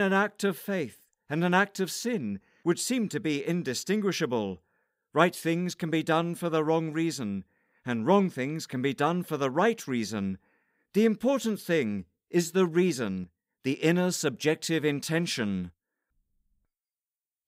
an act of faith and an act of sin would seem to be indistinguishable. Right things can be done for the wrong reason, and wrong things can be done for the right reason. The important thing is the reason, the inner subjective intention.